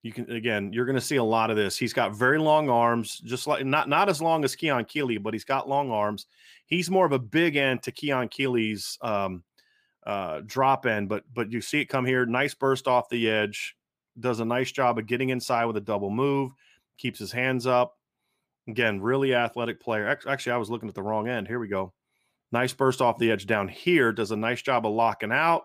you can again you're going to see a lot of this he's got very long arms just like not, not as long as keon keeley but he's got long arms he's more of a big end to keon keeley's um, uh, drop end, but but you see it come here nice burst off the edge does a nice job of getting inside with a double move keeps his hands up again really athletic player actually i was looking at the wrong end here we go nice burst off the edge down here does a nice job of locking out